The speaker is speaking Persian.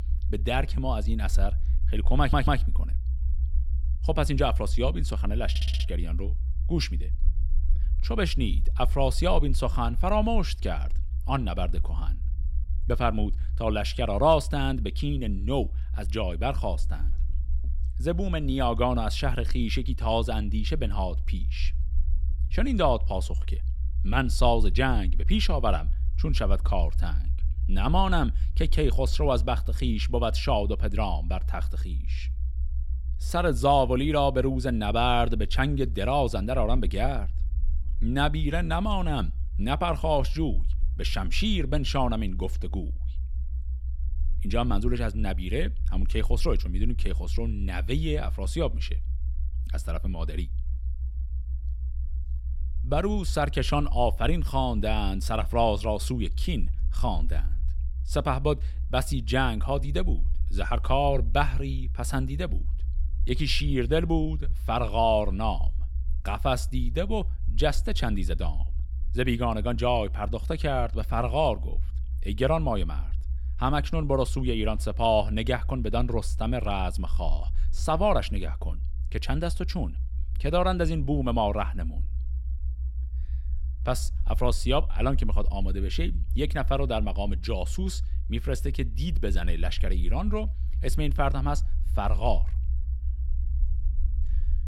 به درک ما از این اثر خیلی کمک میکنه خب پس اینجا افراسیاب این سخن لشکریان رو گوش میده چو بشنید افراسیاب این سخن فرامشت کرد آن نبرد کهن بفرمود تا لشکر راستند به کین نو از جای برخواستند زبوم نیاگان از شهر خیش یکی تاز اندیشه بنهاد پیش شنین داد پاسخ که من ساز جنگ به پیش آورم چون شود کار تنگ. نمانم که کیخسرو رو از بخت خیش بود شاد و پدرام بر تخت خیش سر زاولی را به روز نبرد به چنگ درازنده آرم به گرد نبیره نمانم نپرخاش جوی به شمشیر بنشانم این گفتگوی اینجا منظورش از نبیره همون کیخسروه چون میدونیم کیخسرو رو نوه افراسیاب میشه از طرف مادری برو سرکشان آفرین خواندند سرفراز را سوی کین خواندند سپه بود بسی جنگ ها دیده بود زهر کار بحری پسندیده بود یکی شیردل بود فرغار نام قفس دیده و جسته چندی دام ز بیگانگان جای پرداخته کرد و فرغار گفت ای گران مای مرد همکنون برو سوی ایران سپاه نگه کن بدان رستم رزم خواه سوارش نگه کن که چند است و چون که دارند از این بوم ما رهنمون پس افراسیاب الان که میخواد آماده بشه یک نفر رو در مقام جاسوس میفرسته که دید بزنه لشکر ایران رو اسم این فرد هم هست فرغار